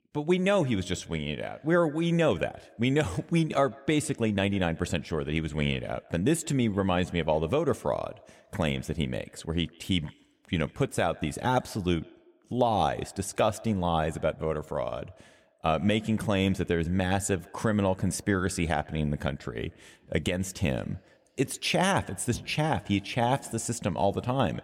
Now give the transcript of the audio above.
but we know he was just winging it out. we are, we know that we know we are basically ninety nine percent sure that he was winging it out. And this to me reminds me of all the voter fraud claims that he makes, where he, he you know puts out these absolute lies, disgusting lies about voter fraud, uh, making claims that there is massive criminal conspiracy happening in the country against him. It's chaff. It's this chaff. He chaffs the system all the time.